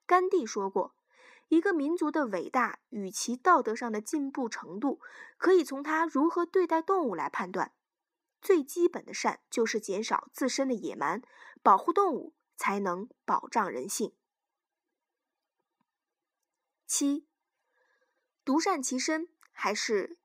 甘地说过，一个民族的伟大与其道德上的进步程度，可以从他如何对待动物来判断。最基本的善就是减少自身的野蛮，保护动物才能保障人性。七，独善其身。还是